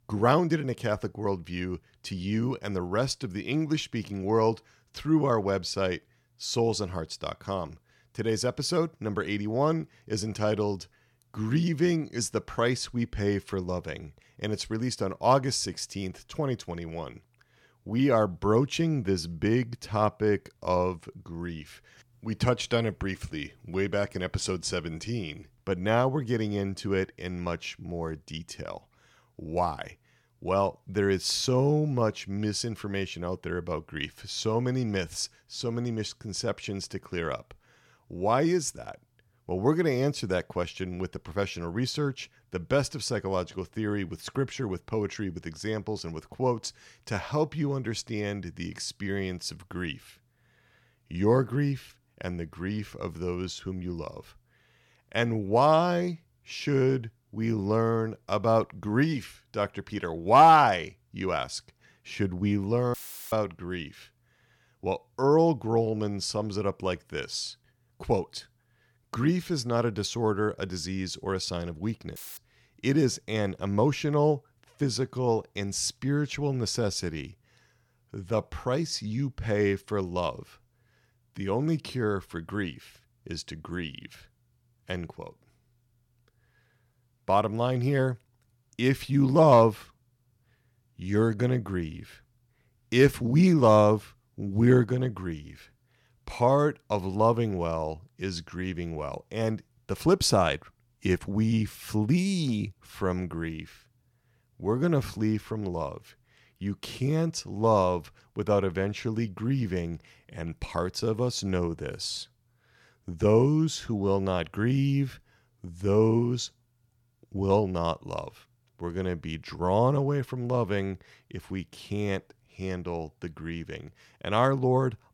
grounded in a Catholic worldview to you and the rest of the English speaking world through our website, soulsandhearts.com. Today's episode, number 81, is entitled. Grieving is the price we pay for loving, and it's released on August 16th, 2021. We are broaching this big topic of grief. We touched on it briefly, way back in episode 17, but now we're getting into it in much more detail. Why? Well, there is so much misinformation out there about grief, so many myths, so many misconceptions to clear up. Why is that? Well, we're going to answer that question with the professional research, the best of psychological theory, with scripture, with poetry, with examples, and with quotes to help you understand the experience of grief, your grief and the grief of those whom you love. And why should we learn about grief, Dr. Peter? Why, you ask, should we learn about grief? Well, Earl Grohlman sums it up like this Quote, Grief is not a disorder, a disease or a sign of weakness. It is an emotional, physical and spiritual necessity, the price you pay for love. The only cure for grief is to grieve." End quote. Bottom line here, if you love, you're going to grieve. If we love, we're going to grieve. Part of loving well is grieving well. And the flip side, if we flee from grief, we're going to flee from love. You can't love without eventually grieving, and parts of us know this. Those who will not grieve, those will not love. We're going to be drawn away from loving if we can't handle the grieving and our lord